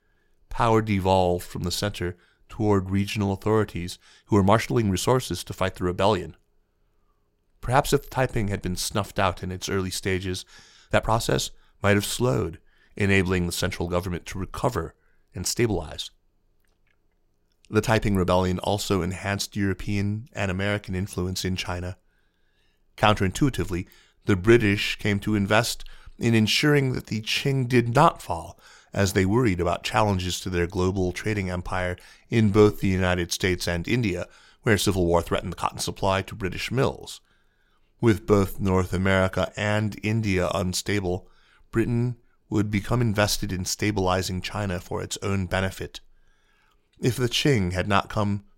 Power devolved from the center toward regional authorities who were marshaling resources to fight the rebellion. Perhaps if the Taiping had been snuffed out in its early stages, that process might have slowed, enabling the central government to recover and stabilize. The Taiping Rebellion also enhanced European and American influence in China, Counterintuitively, the British came to invest in ensuring that the Qing did not fall, as they worried about challenges to their global trading empire in both the United States and India, where civil war threatened the cotton supply to British mills. With both North America and India unstable, Britain would become invested in stabilizing China for its own benefit. If the Qing had not come